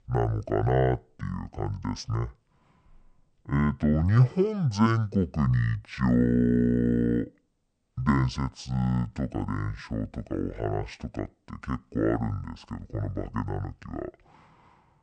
ななのかなっていう感じですね、えー、と日本全国に一応伝説とか伝承とかお話とかって結構あるんですけどこのバケたノキは